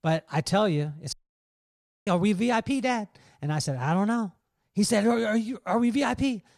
But I tell you, it's like, Are we VIP, dad? And I said, I don't know. He said, Are, are, you, are we VIP?